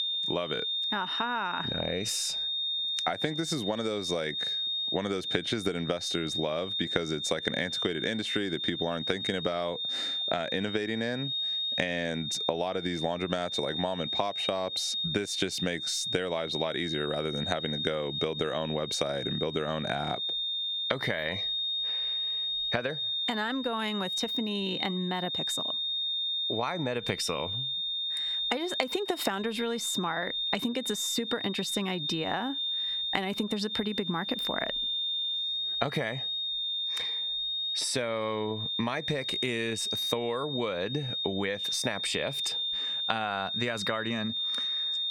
love it aha nice i think this is one of those like one of those pitches that investors love because it's like an antiquated industry that people aren't thinking about uh, innovating in and a lot of these laundromats are like mom and pop shops this just makes their lives a lot easier rather than having to go build their own website and build their own app okay heather and i'm going with tiffany and metapixel why metapixel i just i think the founder's really smart i think it's a super interesting idea and i think there's a pretty big market for it okay so my pick is Thor Wood with Snapshift, uh, the Asgardian.